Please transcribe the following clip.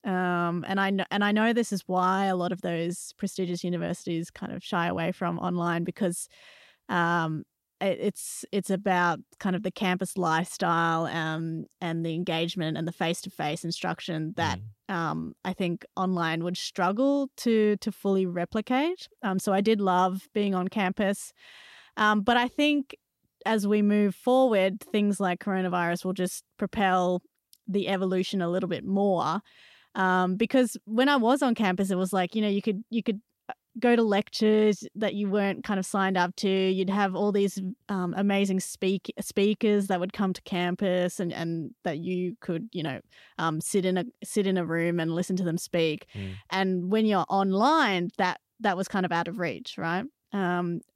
and I know, and I know this is why a lot of those prestigious universities kind of shy away from online because. Um, it's it's about kind of the campus lifestyle um, and the engagement and the face-to-face instruction that mm. um, i think online would struggle to to fully replicate um, so i did love being on campus um, but i think as we move forward things like coronavirus will just propel the evolution a little bit more um, because when i was on campus it was like you know you could you could go to lectures that you weren't kind of signed up to you'd have all these um, amazing speak speakers that would come to campus and and that you could you know um, sit in a sit in a room and listen to them speak mm. and when you're online that that was kind of out of reach right um,